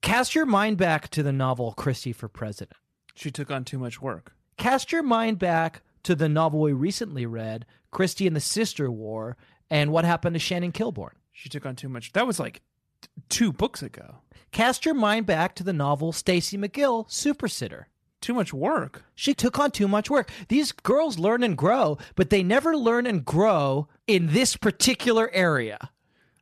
Cast your mind back to the novel Christie for President. She took on too much work. Cast your mind back to the novel we recently read, Christie and the Sister War, and what happened to Shannon Kilborn. She took on too much. That was like t- two books ago. Cast your mind back to the novel Stacey McGill Supersitter. Too much work. She took on too much work. These girls learn and grow, but they never learn and grow in this particular area.